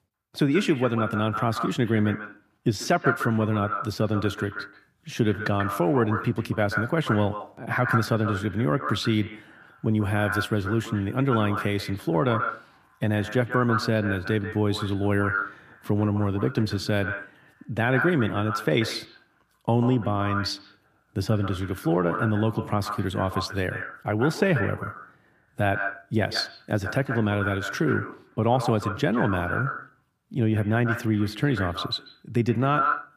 so the issue of whether or not the non-prosecution agreement is separate from whether or not the southern district should have gone forward and people keep asking the question well how can the southern district of new york proceed when you have this resolution in the underlying case in florida and as Jeff Berman said, and as David Boyce, who's a lawyer for one or more of the victims, has said, that agreement on its face only binds the Southern District of Florida and the local prosecutor's office there. I will say, however, that yes, as a technical matter, that is true. But also as a general matter, you know, you have 93 U.S. attorney's offices. They did not,